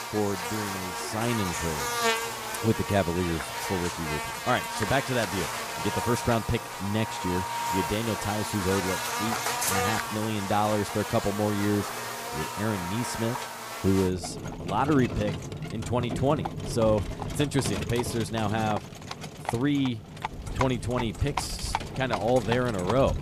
for doing a sign in trade with the Cavaliers for Ricky Rubio. All right, so back to that deal. You get the first round pick next year. You get Daniel Tice, who's owed, what, $8.5 million for a couple more years? You get Aaron Neesmith, who was a lottery pick in 2020. So it's interesting. The Pacers now have three. Twenty twenty picks kind of all there in a row.